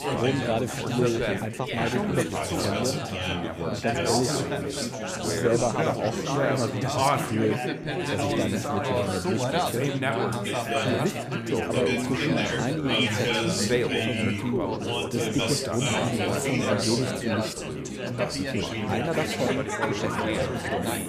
drohen gerade viele einfach mal den Überblick zu verlieren. Und ganz ehrlich, ich selber habe auch immer wieder das Gefühl, dass ich da nicht wirklich mehr durchblicke. Zum Glück gibt es aber inzwischen einige Initiativen, die versuchen, das Dickicht rund um die Impfung ein wenig zu lichten. Und mit einer davon beschäftigen wir uns nun.